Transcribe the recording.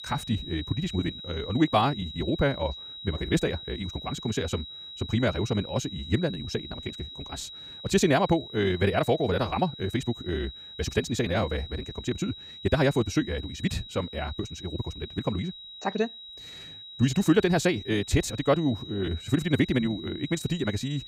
kraftig øh, politisk modvind. Øh, og nu ikke bare i, i Europa og med Margrethe Vestager, øh, EU's konkurrencekommissær, som, som primært rev men også i hjemlandet i USA, i den amerikanske kongres. Og til at se nærmere på, øh, hvad det er, der foregår, hvad det er, der rammer øh, Facebook, øh, hvad substansen i sagen er, og hvad, hvad den kan komme til at betyde, ja, der har jeg fået besøg af Louise Witt, som er børsens Europakorrespondent. Velkommen, Louise. Tak for det. Louise, du følger den her sag øh, tæt, og det gør du øh, selvfølgelig, fordi den er vigtig, men jo øh, ikke mindst fordi, at man kan sige, at